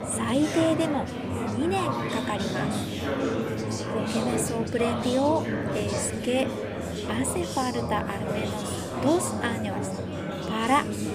最低でも2年かかります。Lo que me sorprendió es que hace falta al menos dos años para